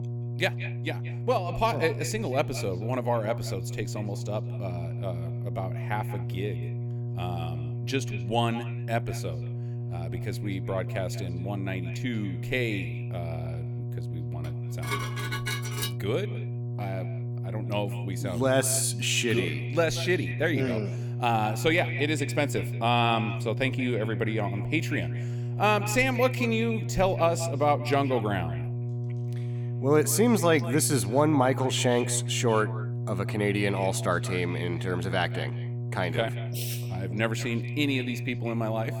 yeah yeah well a, po- huh. a single episode one of our episodes takes almost up uh, uh about half a gig um just one episode uh because we broadcast in 192k uh because we want to sound good i uh, i don't know if we sound less good. shitty good. less shitty there you mm. go uh so yeah it is expensive um so thank you everybody on patreon um sam what can you tell us about jungle ground well it seems like this is one michael shanks short of a canadian all-star team in terms of acting kind okay. of i've never seen any of these people in my